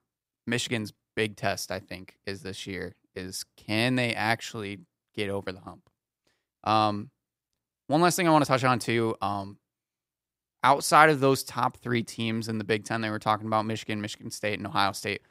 michigan's big test i think is this year is can they actually get over the hump um, one last thing i want to touch on too um, outside of those top three teams in the big ten they were talking about michigan michigan state and ohio state